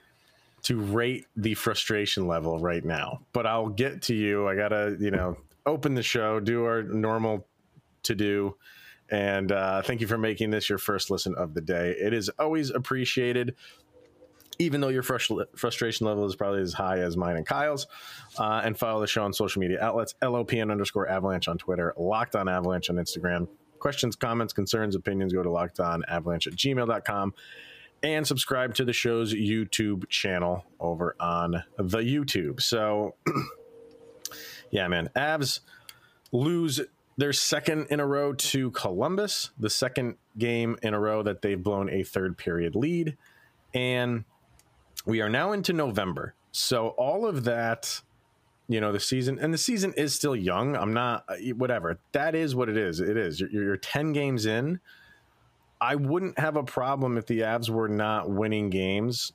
to rate the frustration level right now. But I'll get to you. I gotta you know, open the show, do our normal to do. And uh, thank you for making this your first listen of the day. It is always appreciated even though your frustration level is probably as high as mine and kyle's uh, and follow the show on social media outlets LOPN underscore avalanche on twitter locked on avalanche on instagram questions comments concerns opinions go to locked on avalanche at gmail.com and subscribe to the show's youtube channel over on the youtube so yeah man avs lose their second in a row to columbus the second game in a row that they've blown a third period lead and we are now into November. So all of that, you know, the season and the season is still young. I'm not whatever. That is what it is. It is. You're, you're 10 games in. I wouldn't have a problem if the abs were not winning games,